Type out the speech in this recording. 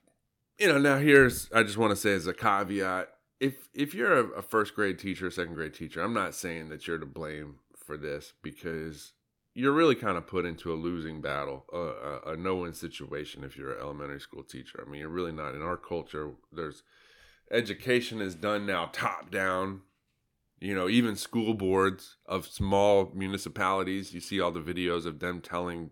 uh, you know now here's i just want to say as a caveat if if you're a first grade teacher second grade teacher i'm not saying that you're to blame for this because you're really kind of put into a losing battle a, a, a no-win situation if you're an elementary school teacher i mean you're really not in our culture there's Education is done now top down. You know, even school boards of small municipalities, you see all the videos of them telling